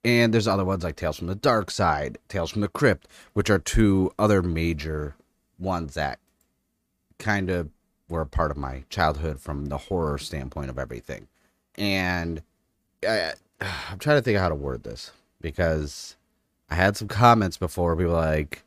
and there's other ones like tales from the dark side tales from the crypt which are two other major ones that kind of were a part of my childhood from the horror standpoint of everything and i am trying to think of how to word this because i had some comments before where people were like